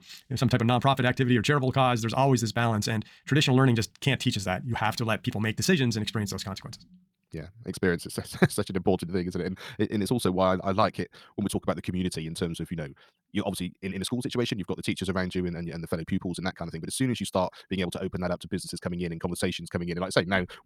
you know, some type of nonprofit activity or charitable cause, there's always this balance. And traditional learning just can't teach us that. You have to let people make decisions and experience those consequences. Yeah. Experience is such an important thing, isn't it? And, and it's also why I like it when we talk about the community in terms of you know you are obviously in, in a school situation you've got the teachers around you and, and, and the fellow pupils and that kind of thing but as soon as you start being able to open that up to businesses coming in and conversations coming in and like i say now